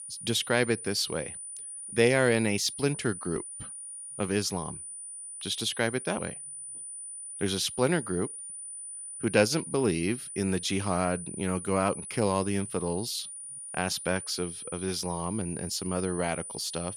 describe it this way they are in a splinter group of Islam. Just describe it that way. There's a splinter group who doesn't believe in the jihad, you know, go out and kill all the infidels, aspects of of Islam and and some other radical stuff